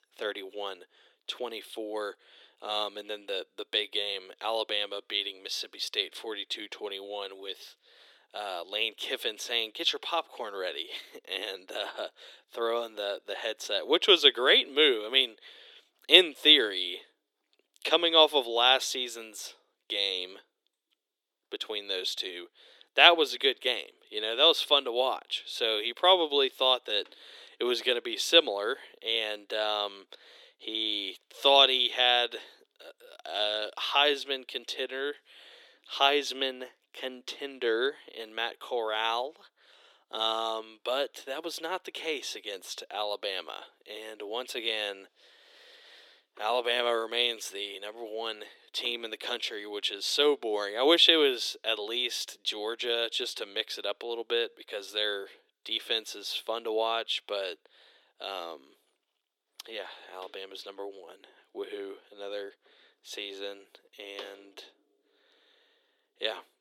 24. Um, and then the the big game Alabama beating Mississippi State 42 21, with uh, Lane Kiffin saying, Get your popcorn ready and uh, throw in the, the headset, which was a great move. I mean, in theory, coming off of last season's game between those two. That was a good game, you know. That was fun to watch. So he probably thought that it was going to be similar, and um, he thought he had a Heisman contender, Heisman contender in Matt Corral, um, but that was not the case against Alabama. And once again. Alabama remains the number one team in the country, which is so boring. I wish it was at least Georgia, just to mix it up a little bit because their defense is fun to watch. But um yeah, Alabama's number one. Woohoo, another season. And yeah.